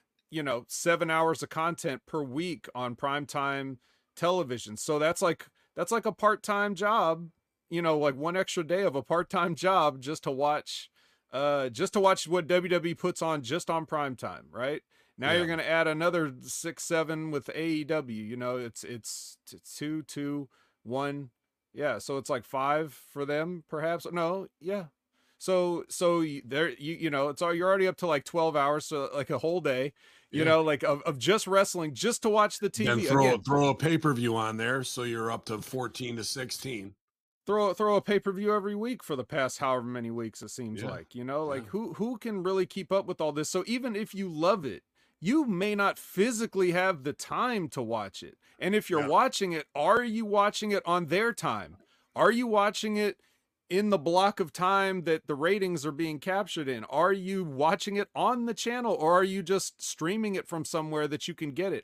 you know, seven hours of content per week on primetime television. So that's like, that's like a part time job, you know, like one extra day of a part time job just to watch, uh, just to watch what WWE puts on just on primetime, right? Now yeah. you're going to add another six, seven with AEW. You know, it's, it's two, two, one yeah so it's like five for them perhaps no yeah so so there you you know it's all you're already up to like 12 hours so like a whole day you yeah. know like of, of just wrestling just to watch the tv then throw, again. throw a pay-per-view on there so you're up to 14 to 16 throw throw a pay-per-view every week for the past however many weeks it seems yeah. like you know like yeah. who who can really keep up with all this so even if you love it you may not physically have the time to watch it. And if you're yeah. watching it, are you watching it on their time? Are you watching it in the block of time that the ratings are being captured in? Are you watching it on the channel or are you just streaming it from somewhere that you can get